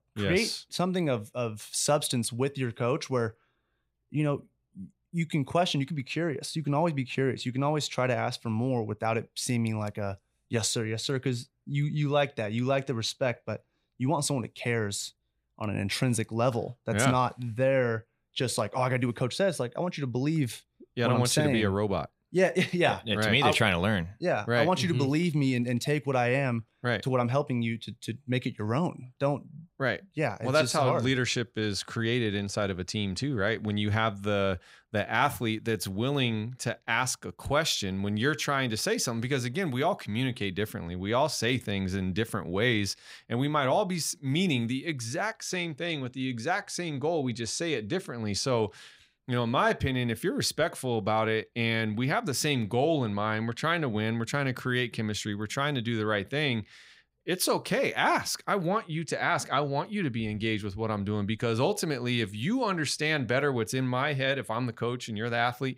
create yes. something of, of substance with your coach where you know you can question you can be curious you can always be curious you can always try to ask for more without it seeming like a yes sir yes sir cuz you you like that you like the respect but you want someone that cares on an intrinsic level that's yeah. not there just like oh I got to do what coach says like i want you to believe yeah i don't I'm want saying. you to be a robot yeah, yeah. Yeah. To right. me, they're I'll, trying to learn. Yeah. Right. I want you mm-hmm. to believe me and, and take what I am right. to what I'm helping you to, to make it your own. Don't. Right. Yeah. It's well, that's just how hard. leadership is created inside of a team too. Right. When you have the, the athlete that's willing to ask a question when you're trying to say something, because again, we all communicate differently. We all say things in different ways and we might all be meaning the exact same thing with the exact same goal. We just say it differently. So you know in my opinion if you're respectful about it and we have the same goal in mind we're trying to win we're trying to create chemistry we're trying to do the right thing it's okay ask i want you to ask i want you to be engaged with what i'm doing because ultimately if you understand better what's in my head if i'm the coach and you're the